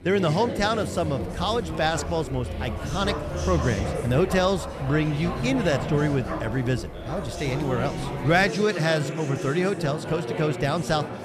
They're in the hometown of some of college basketball's most iconic programs. And the hotels bring you into that story with every visit. Why would you stay anywhere else? Graduate has over 30 hotels, coast to coast, down south,